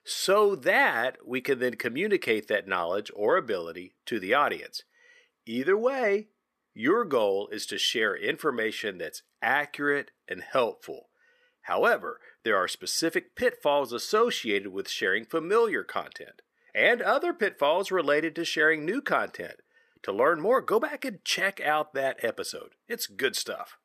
so that we can then communicate that knowledge or ability to the audience. Either way, your goal is to share information that's accurate and helpful. However, there are specific pitfalls associated with sharing familiar content and other pitfalls related to sharing new content. To learn more, go back and check out that episode. It's good stuff.